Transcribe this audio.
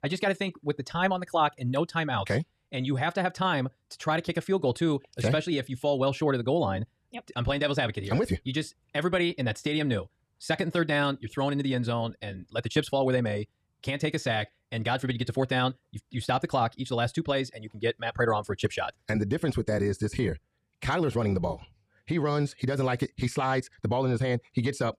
I just got to think with the time on the clock and no timeout, Okay. And you have to have time to try to kick a field goal, too, especially okay. if you fall well short of the goal line. Yep. I'm playing devil's advocate here. I'm with you. You just, everybody in that stadium knew. Second and third down, you're thrown into the end zone and let the chips fall where they may, can't take a sack. And God forbid you get to fourth down. You stop the clock, each of the last two plays, and you can get Matt Prater on for a chip shot. And the difference with that is this here Kyler's running the ball. He runs. He doesn't like it. He slides, the ball in his hand. He gets up.